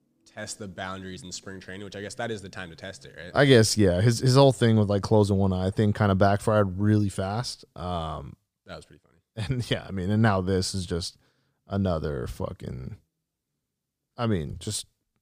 test the boundaries in spring training which i guess that is the time to test it right i guess yeah his his whole thing with like closing one eye thing kind of backfired really fast um that was pretty funny and yeah i mean and now this is just another fucking i mean just